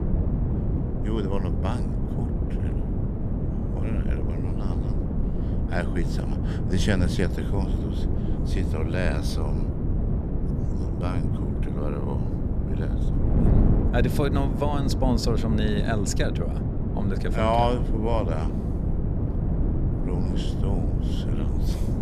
Jo, det var något bankkort. Eller var, det, eller var det någon annan? Nej, äh, skitsamma. Det kändes jättekonstigt att sitta och läsa om något bankkort eller vad det var vi läste. Mm. Det får nog vara en sponsor som ni älskar tror jag. Om det ska funka. Ja, det får vara det. Rolling Stones eller något.